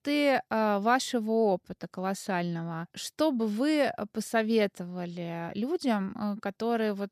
вашего опыта колоссального. Что бы вы посоветовали людям, которые вот